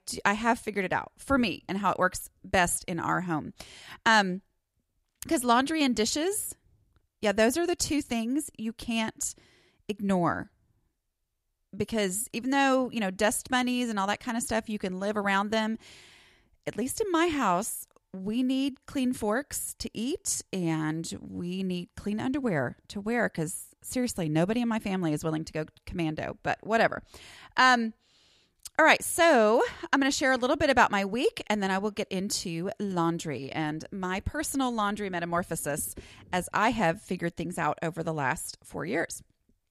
do, I have figured it out for me and how it works best in our home. Because um, laundry and dishes, yeah, those are the two things you can't ignore because even though you know dust bunnies and all that kind of stuff you can live around them at least in my house we need clean forks to eat and we need clean underwear to wear because seriously nobody in my family is willing to go commando but whatever um, all right so i'm going to share a little bit about my week and then i will get into laundry and my personal laundry metamorphosis as i have figured things out over the last four years